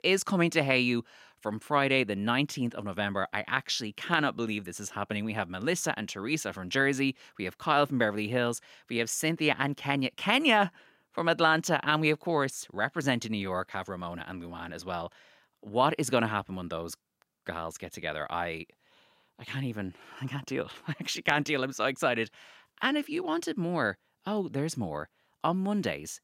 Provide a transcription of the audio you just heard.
is coming to Hey You from Friday, the 19th of November. I actually cannot believe this is happening. We have Melissa and Teresa from Jersey. We have Kyle from Beverly Hills. We have Cynthia and Kenya. Kenya from Atlanta. And we, of course, representing New York, have Ramona and Luan as well. What is going to happen when those gals get together? I, I can't even, I can't deal. I actually can't deal. I'm so excited and if you wanted more oh there's more on mondays